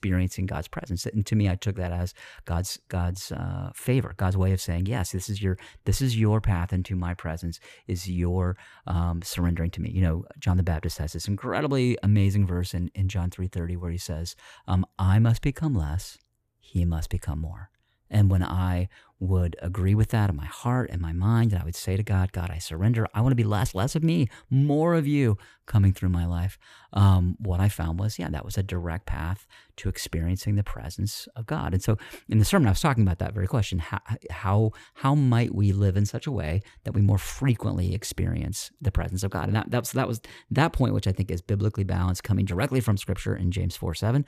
God's presence, and to me, I took that as God's, God's uh, favor, God's way of saying, "Yes, this is your, this is your path into my presence—is your um, surrendering to me." You know, John the Baptist has this incredibly amazing verse in in John three thirty, where he says, um, "I must become less; he must become more." And when I would agree with that in my heart and my mind, and I would say to God, God, I surrender. I want to be less, less of me, more of you coming through my life. Um, what I found was, yeah, that was a direct path to experiencing the presence of God. And so in the sermon I was talking about that very question, how how, how might we live in such a way that we more frequently experience the presence of God? And that, that, so that was that point, which I think is biblically balanced coming directly from scripture in James 4, 7,